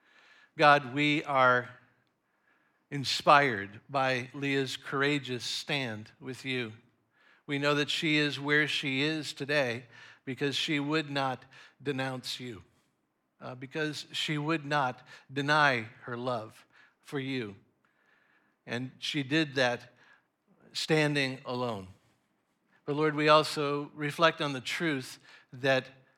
God, we are inspired by Leah's courageous stand with you. We know that she is where she is today because she would not denounce you, uh, because she would not deny her love for you. And she did that. Standing alone. But Lord, we also reflect on the truth that